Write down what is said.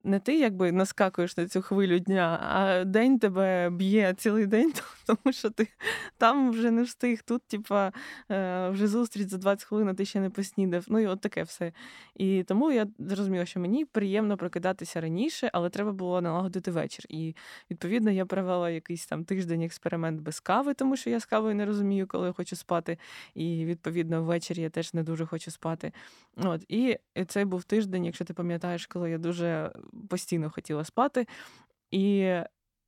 не ти якби наскакуєш на цю хвилю дня, а день тебе б'є цілий день. Тому що ти там вже не встиг, тут, типу, вже зустріч за 20 хвилин, ти ще не поснідав, ну і от таке все. І тому я зрозуміла, що мені приємно прокидатися раніше, але треба було налагодити вечір. І відповідно я провела якийсь там тиждень експеримент без кави, тому що я з кавою не розумію, коли я хочу спати. І відповідно ввечері я теж не дуже хочу спати. От. І це був тиждень, якщо ти пам'ятаєш, коли я дуже постійно хотіла спати. І...